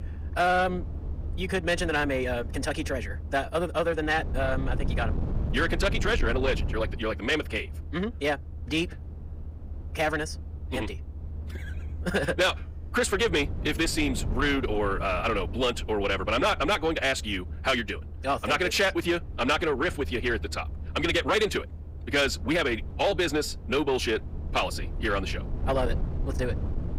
you could mention that I'm a uh, Kentucky treasure. That other other than that, um, I think you got him. You're a Kentucky treasure and a legend. You're like the, you're like the Mammoth Cave. Mhm. Yeah. Deep cavernous empty mm-hmm. now chris forgive me if this seems rude or uh, i don't know blunt or whatever but i'm not, I'm not going to ask you how you're doing oh, i'm not going to chat with you i'm not going to riff with you here at the top i'm going to get right into it because we have a all business no bullshit policy here on the show i love it let's do it